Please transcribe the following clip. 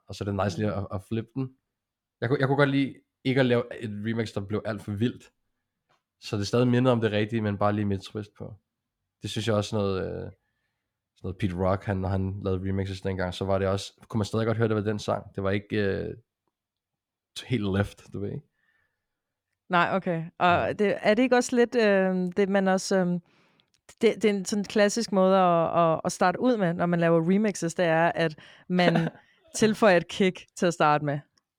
Og så er det nice lige mm-hmm. at, at, flippe den. Jeg kunne, jeg, kunne godt lide ikke at lave et remix, der blev alt for vildt. Så det er stadig mindre om det rigtige, men bare lige med et twist på. Det synes jeg også noget... Øh, noget Pete Rock, han, når han lavede remixes dengang, så var det også, kunne man stadig godt høre, det var den sang. Det var ikke, øh, Helt left the way. Nej, okay. Og yeah. det, er det ikke også lidt, øh, det man også, øh, det, det er en sådan klassisk måde at, at, at starte ud med, når man laver remixes, det er, at man tilføjer et kick til at starte med.